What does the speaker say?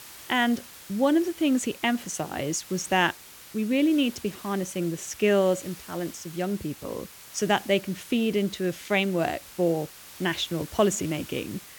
and one of the things he emphasized was that we really need to be harnessing the skills and talents of young people so that they can feed into a framework for national policy making